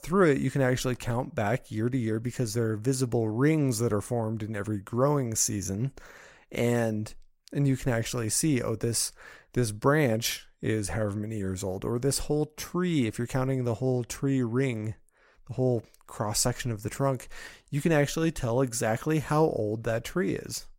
through it, you can actually count back year to year because there are visible rings that are formed in every growing season. And, and you can actually see, oh, this, this branch is however many years old or this whole tree. If you're counting the whole tree ring, the whole cross section of the trunk, you can actually tell exactly how old that tree is,